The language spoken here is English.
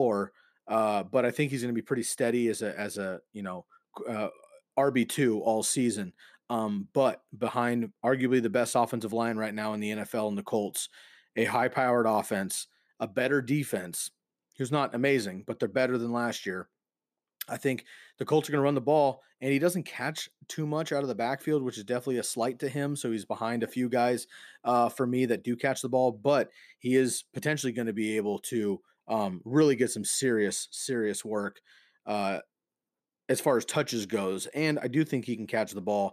uh, but i think he's going to be pretty steady as a, as a, you know, uh, rb2 all season um but behind arguably the best offensive line right now in the NFL and the Colts a high powered offense a better defense who's not amazing but they're better than last year i think the Colts are going to run the ball and he doesn't catch too much out of the backfield which is definitely a slight to him so he's behind a few guys uh, for me that do catch the ball but he is potentially going to be able to um really get some serious serious work uh as far as touches goes and i do think he can catch the ball